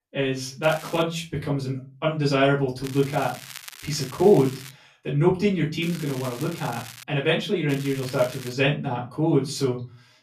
is that clutch becomes an undesirable to look at piece of code that nobody in your team is going to want to look at. And eventually, your engineers will start to resent that code. So